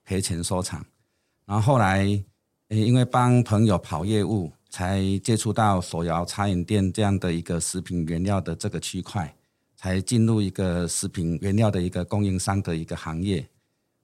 赔钱收场。然后后来，因为帮朋友跑业务，才接触到索摇餐饮店这样的一个食品原料的这个区块。才进入一个食品原料的一个供应商的一个行业